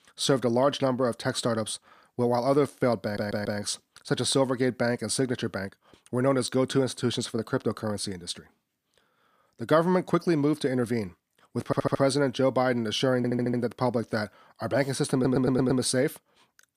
served a large number of tech startups. While other failed banks, such as Silvergate Bank and Signature Bank, were known as go to institutions for the cryptocurrency industry. The government quickly moved to intervene, with President Joe Biden assuring the public that our banking system is safe,